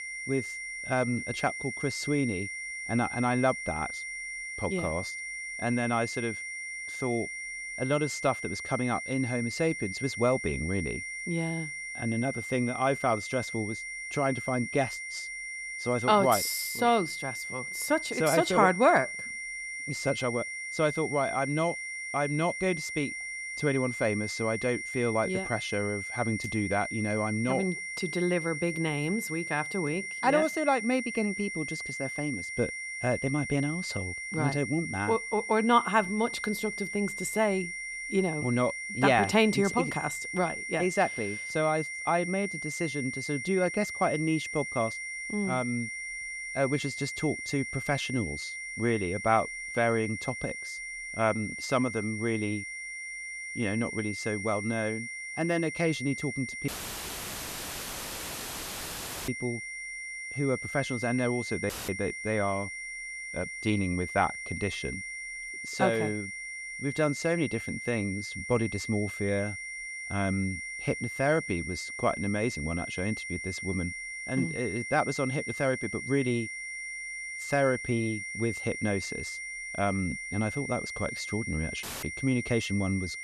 with um, a chap called Chris Sweeney, and I, and I loved that podcast. Yeah. And then I sort of thought a lot of stuff that was coming up in Homo Sapiens was well being, really. Yeah. And another thing that I found stressful was trying to find guests. So I thought, Oh, it's right. so right. stressful. Such so it's such thought, hard work. It's such hard work. So I thought, right, I'm not, I'm not going to speak to anyone famous, so I don't feel like yeah. the pressure of having to do that. You know, I'm not having to deliver big names week after week, and yeah. also like maybe getting people just because they're famous, but uh, they might be an asshole. Right. I don't want that, or, or, or not have much constructive things to say. You know, or not, that yeah, pertain to your podcast, it's, it's, right? Yeah, exactly. So I, I made a decision to sort of do, I guess, quite a niche podcast. Mm. Um, uh, which is just talk to professionals really about varying topics. Um, some of them really, you know, not really so well known. And then occasionally talking to people who are professionals and they're also they they they are uh, dealing with that condition. So okay. we've done so many different things. Body dysmorphia. Um, hypnotherapy was quite an amazing one actually. I interviewed this woman, and mm. it, that was on hypnotherapy, but really. Therapy with hypnosis. Um and I thought that was quite extraordinary actually. Communication one was